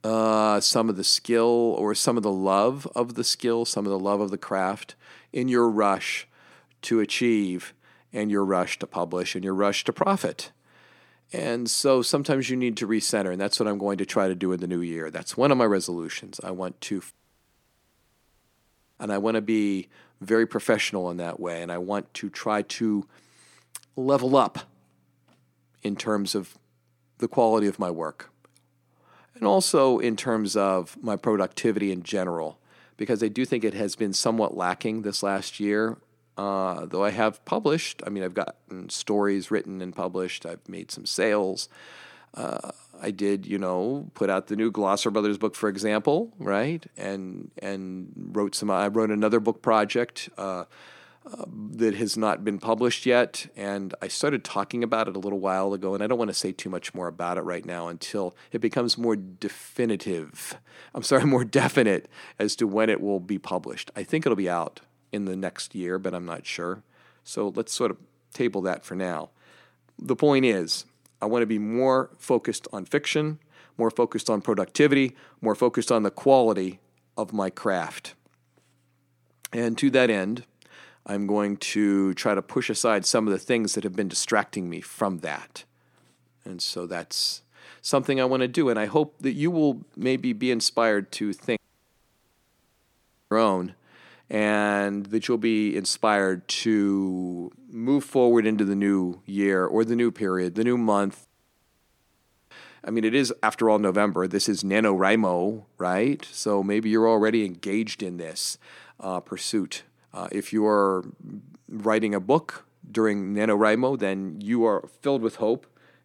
uh, some of the skill or some of the love of the skill, some of the love of the craft in your rush to achieve and your rush to publish and your rush to profit. And so sometimes you need to recenter. And that's what I'm going to try to do in the new year. That's one of my resolutions. I want to and I want to be. Very professional in that way, and I want to try to level up in terms of the quality of my work and also in terms of my productivity in general because I do think it has been somewhat lacking this last year. Uh, though I have published, I mean, I've gotten stories written and published, I've made some sales. Uh, I did, you know, put out the new Glosser Brothers book, for example, right, and and wrote some. I wrote another book project uh, uh, that has not been published yet, and I started talking about it a little while ago. And I don't want to say too much more about it right now until it becomes more definitive. I'm sorry, more definite as to when it will be published. I think it'll be out in the next year, but I'm not sure. So let's sort of table that for now. The point is. I want to be more focused on fiction, more focused on productivity, more focused on the quality of my craft. And to that end, I'm going to try to push aside some of the things that have been distracting me from that. And so that's something I want to do. And I hope that you will maybe be inspired to think your own. And that you'll be inspired to move forward into the new year or the new period, the new month, I mean, it is, after all, November. This is NaNoWriMo, right? So maybe you're already engaged in this uh, pursuit. Uh, if you're writing a book during NaNoWriMo, then you are filled with hope